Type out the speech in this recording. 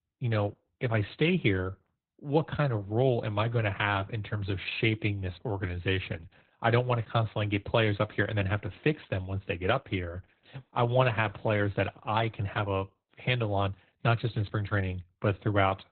You know, if I stay here, what kind of role am I going to have in terms of shaping this organization? I don't want to constantly get players up here and then have to fix them once they get up here. I want to have players that I can have a handle on, not just in spring training, but throughout